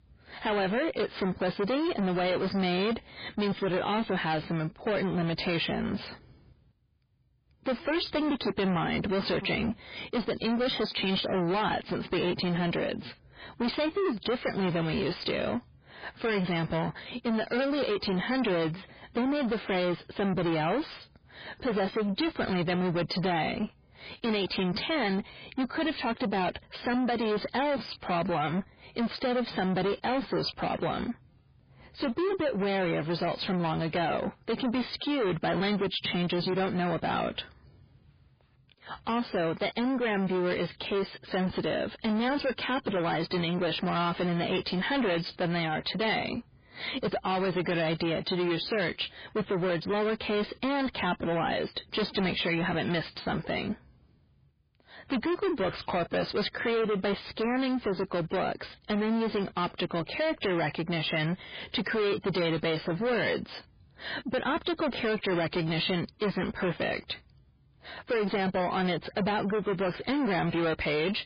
however its simplicity and the way it was made means that it also has some important limitations the first thing to keep in mind while searching is that english has changed a lot since the 1800s we say things differently than we used to for example in the early 1800s they made the phrase somebody else possessive differently than we would today in 1810 you could have talked about somebody's else problem instead of somebody else's problem so be a bit wary of results from long ago they can be skewed by language changes you don't know about also the n-gram viewer is case sensitive and nouns were capitalized in english more often in the 1800s than they are today it's always a good idea to do your search with the words lowercase and capitalized just to make sure you haven't missed something the Google Books corpus was created by scanning physical books and then using optical character recognition to create the database of words. But optical character recognition isn't perfect. For example, on its about Google Books Engram viewer page,